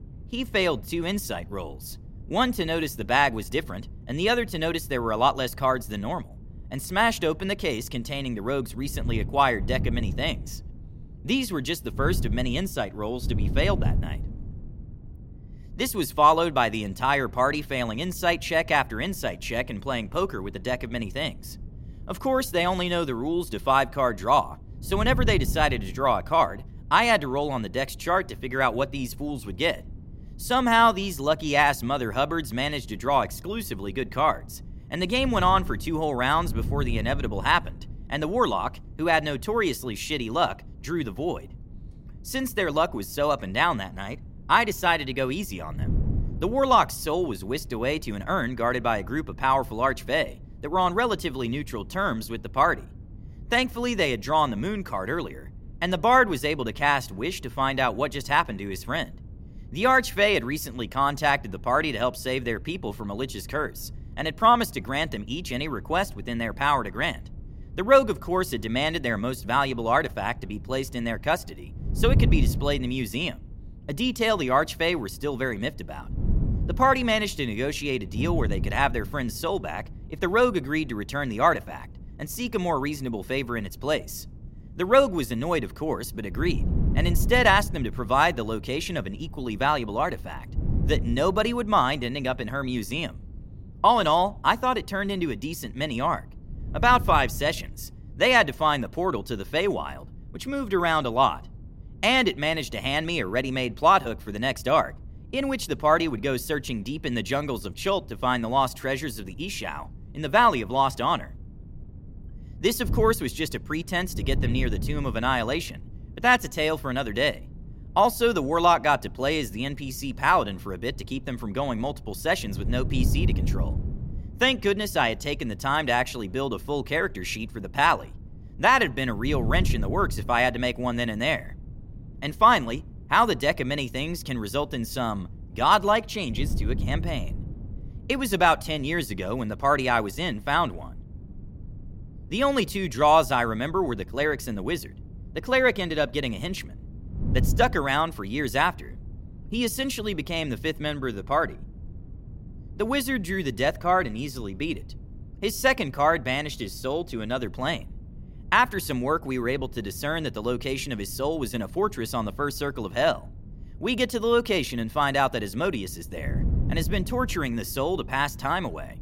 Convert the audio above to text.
He failed two insight rolls one to notice the bag was different, and the other to notice there were a lot less cards than normal, and smashed open the case containing the rogue's recently acquired deck of many things. These were just the first of many insight rolls to be failed that night. This was followed by the entire party failing insight check after insight check and playing poker with a deck of many things. Of course, they only know the rules to five card draw, so whenever they decided to draw a card, I had to roll on the deck's chart to figure out what these fools would get. Somehow, these lucky ass Mother Hubbards managed to draw exclusively good cards, and the game went on for two whole rounds before the inevitable happened, and the Warlock, who had notoriously shitty luck, drew the void. Since their luck was so up and down that night, I decided to go easy on them. The warlock's soul was whisked away to an urn guarded by a group of powerful archfey that were on relatively neutral terms with the party. Thankfully, they had drawn the moon card earlier, and the bard was able to cast wish to find out what just happened to his friend. The archfey had recently contacted the party to help save their people from a lich's curse, and had promised to grant them each any request within their power to grant. The rogue, of course, had demanded their most valuable artifact to be placed in their custody so it could be displayed in the museum. A detail the Archfey were still very miffed about. The party managed to negotiate a deal where they could have their friend's soul back if the rogue agreed to return the artifact and seek a more reasonable favor in its place. The rogue was annoyed, of course, but agreed, and instead asked them to provide the location of an equally valuable artifact that nobody would mind ending up in her museum. All in all, I thought it turned into a decent mini arc. About five sessions. They had to find the portal to the Feywild, which moved around a lot. And it managed to hand me a ready made plot hook for the next arc, in which the party would go searching deep in the jungles of Chult to find the lost treasures of the Ishao in the Valley of Lost Honor. This, of course, was just a pretense to get them near the Tomb of Annihilation, but that's a tale for another day. Also, the warlock got to play as the NPC paladin for a bit to keep them from going multiple sessions with no PC to control. Thank goodness I had taken the time to actually build a full character sheet for the pally. That had been a real wrench in the works if I had to make one then and there. And finally, how the deck of many things can result in some godlike changes to a campaign. It was about 10 years ago when the party I was in found one. The only two draws I remember were the clerics and the wizard. The cleric ended up getting a henchman that stuck around for years after. He essentially became the fifth member of the party. The wizard drew the death card and easily beat it. His second card banished his soul to another plane after some work we were able to discern that the location of his soul was in a fortress on the first circle of hell. we get to the location and find out that asmodeus is there and has been torturing the soul to pass time away.